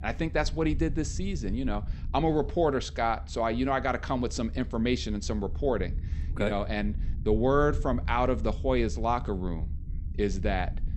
And I think that's what he did this season. You know, I'm a reporter, Scott. So I, you know, I got to come with some information and some reporting. Okay. You know, and the word from out of the Hoyas locker room is that